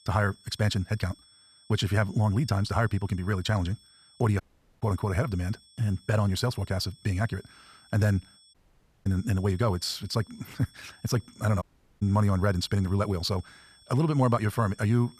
to hire expansion headcount, which, if you have long lead times to hire people, can be really challenging? Or do you quote unquote ahead of demand? And bet on your sales forecasts of being accurate, and then in, and, and away you go. It's it's like, it's like I don't know, putting money on red and spinning the roulette wheel. So, a little bit more about your firm. Are you